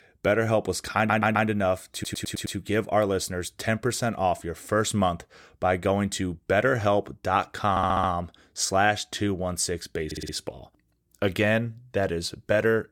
BetterHelp was kind enough to give our listeners 10% off your first month by going to betterhelp.com slash 216 baseball. Again, that is